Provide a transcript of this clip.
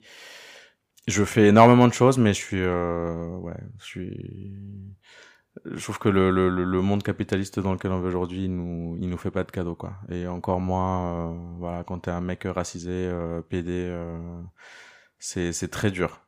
Je fais énormément de choses, mais je suis, euh, ouais, je suis. Je trouve que le le le monde capitaliste dans lequel on vit aujourd'hui il nous il nous fait pas de cadeaux quoi et encore moins euh, voilà quand t'es un mec racisé euh, pédé euh, c'est c'est très dur